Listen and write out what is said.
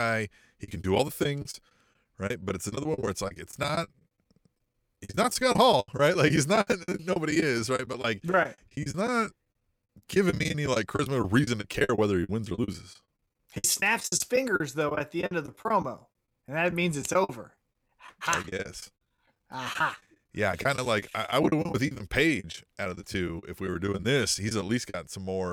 He can do all the things, right? But it's another one where it's like it's not – he's not Scott Hall, right? Like, he's not – nobody is, right? But, like, right. he's not giving me any, like, charisma or reason to care whether he wins or loses. He snaps his fingers, though, at the end of the promo, and that means it's over. I guess. Uh-huh. Yeah, kind of like I, I would have went with Ethan Page out of the two if we were doing this. He's at least got some